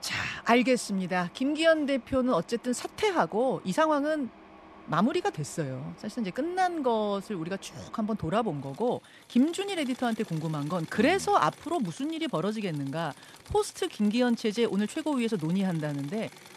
자, 알겠습니다. 김기현 대표는 어쨌든 사퇴하고 이 상황은. 마무리가 됐어요. 사실 은 이제 끝난 것을 우리가 쭉 한번 돌아본 거고 김준일에디터한테 궁금한 건 그래서 음. 앞으로 무슨 일이 벌어지겠는가. 포스트 김기현 체제 오늘 최고위에서 논의한다는데